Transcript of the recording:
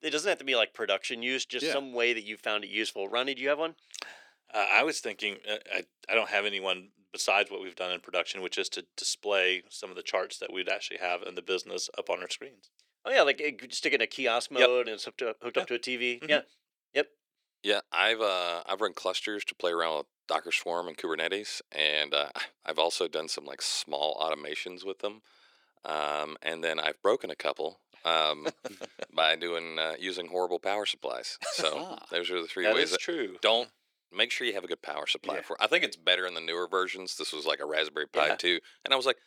It doesn't have to be like production use, just yeah. some way that you found it useful. Ronnie, do you have one? Uh, I was thinking, I, I don't have anyone besides what we've done in production, which is to display some of the charts that we'd actually have in the business up on our screens. Oh, yeah, like stick it in a kiosk mode yep. and it's hooked, to, hooked yep. up to a TV. Mm-hmm. Yeah. Yep. Yeah, I've, uh, I've run clusters to play around with Docker Swarm and Kubernetes, and uh, I've also done some like small automations with them. Um, and then I've broken a couple um, by doing uh, using horrible power supplies so ah, those are the three that ways is true that yeah. don't make sure you have a good power supply yeah. for it. I think it's better in the newer versions this was like a Raspberry Pi uh-huh. 2 and I was like